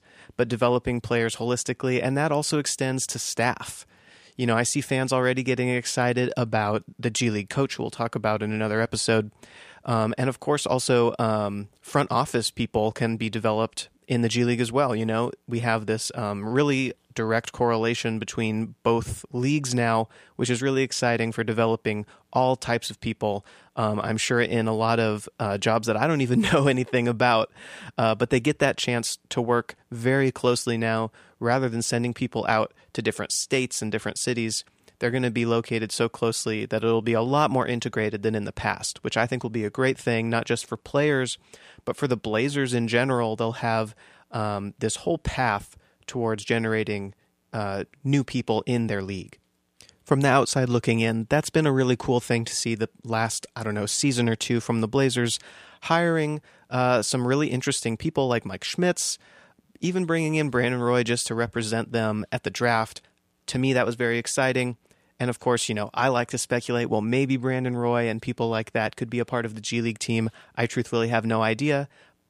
but developing players holistically. And that also extends to staff. You know, I see fans already getting excited about the G League coach, we'll talk about in another episode. Um, and of course, also um, front office people can be developed in the g league as well you know we have this um, really direct correlation between both leagues now which is really exciting for developing all types of people um, i'm sure in a lot of uh, jobs that i don't even know anything about uh, but they get that chance to work very closely now rather than sending people out to different states and different cities they're going to be located so closely that it'll be a lot more integrated than in the past, which I think will be a great thing, not just for players, but for the Blazers in general. They'll have um, this whole path towards generating uh, new people in their league. From the outside looking in, that's been a really cool thing to see the last, I don't know, season or two from the Blazers hiring uh, some really interesting people like Mike Schmitz, even bringing in Brandon Roy just to represent them at the draft. To me, that was very exciting. And of course, you know, I like to speculate, well, maybe Brandon Roy and people like that could be a part of the G League team. I truthfully have no idea,